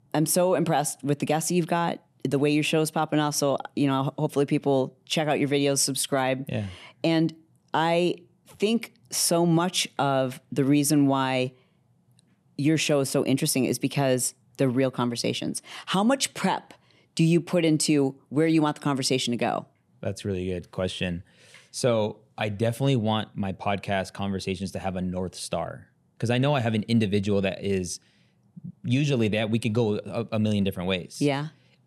am so impressed with the guests that you've got the way your shows popping off so you know hopefully people check out your videos subscribe yeah. and i think so much of the reason why your show is so interesting is because the real conversations how much prep do you put into where you want the conversation to go that's a really good question so i definitely want my podcast conversations to have a north star because i know i have an individual that is usually that we could go a million different ways yeah